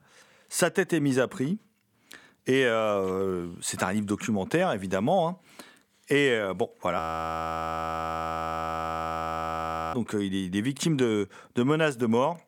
Sa tête est mise à prix et euh, c'est un livre documentaire évidemment hein. et euh, bon voilà donc il est, il est victime de, de menaces de mort